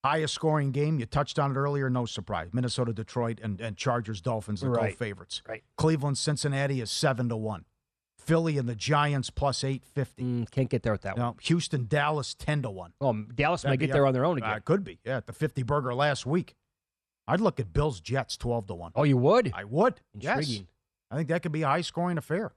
Highest scoring game. You touched on it earlier. No surprise. Minnesota, Detroit, and, and Chargers, Dolphins are all right. favorites right. Cleveland, Cincinnati is 7-1. to one. Philly, and the Giants plus 8-50. Mm, can't get there with that now, one. Houston, Dallas, 10-1. Oh, well, Dallas That'd might be, get there on their own again. It uh, could be. Yeah, at the 50-burger last week, I'd look at Bills, Jets, 12-1. to one. Oh, you would? I would. Intriguing. Yes. I think that could be a high-scoring affair.